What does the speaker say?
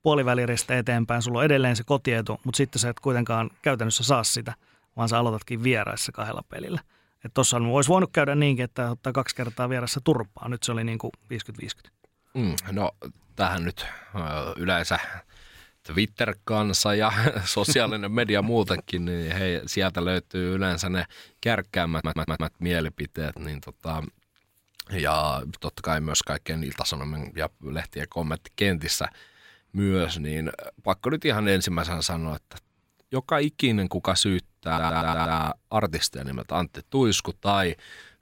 puoliväliristä eteenpäin, sulla on edelleen se kotiedo, mutta sitten sä et kuitenkaan käytännössä saa sitä, vaan sä aloitatkin vieraissa kahdella pelillä. Että tossa olisi voinut käydä niinkin, että ottaa kaksi kertaa vierassa turpaa, nyt se oli niin kuin 50-50. Mm, no tähän nyt yleensä twitter kanssa ja sosiaalinen media muutenkin, niin hei, sieltä löytyy yleensä ne kärkkäämmät mielipiteet, niin tota, ja totta kai myös kaikkien iltasanomien ja lehtien kommenttikentissä myös, niin pakko nyt ihan ensimmäisenä sanoa, että joka ikinen, kuka syyttää artisteja nimeltä Antti Tuisku tai